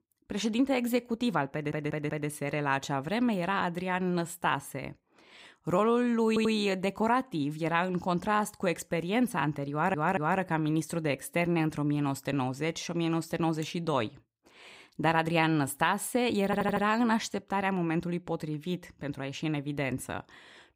Președinte executiv al PDSR la acea vreme era Adrian Năstase. Rolul lui decorativ era în contrast cu experiența anterioară ca ministru de externe între 1990 și 1992. Dar Adrian Năstase era în așteptarea momentului potrivit pentru a ieși în evidență.